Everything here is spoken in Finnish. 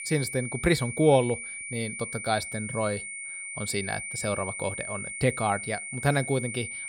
siinä sitten kun Pris on kuollut, niin totta kai sitten Roy on siinä, että seuraava kohde on Descartes, ja, mutta hänen kuitenkin